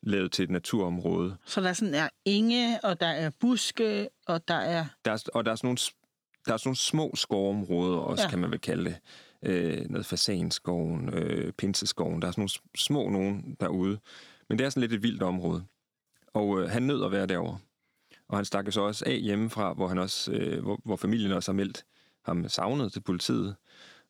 lavet til et naturområde. Så der er sådan er inge, og der er buske, og der er... Der er og der er sådan nogle... Der er sådan nogle små skovområder også, ja. kan man vel kalde det. Øh, noget fasanskoven, øh, pinseskoven. Der er sådan nogle små nogen derude. Men det er sådan lidt et vildt område. Og øh, han nød at være derovre. Og han stakkes så også af hjemmefra, hvor, han også, øh, hvor, hvor familien også har meldt ham savnet til politiet.